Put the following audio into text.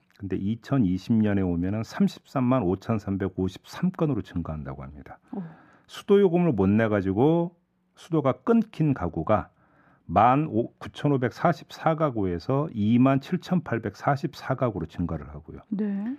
2020년에 오면은 33만 5,353건으로 증가한다고 합니다. 수도요금을 못 내가지고 수도가 끊긴 가구가 만 9,544가구에서 2만 7,844가구로 증가를 하고요. 네.